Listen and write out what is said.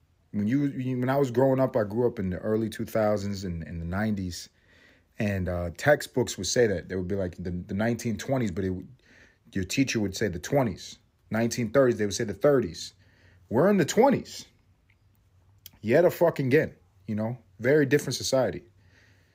When you when I was growing up, I grew up in the early two thousands and the nineties. And uh, textbooks would say that They would be like The, the 1920s But it would, your teacher would say the 20s 1930s They would say the 30s We're in the 20s Yet a fucking get You know Very different society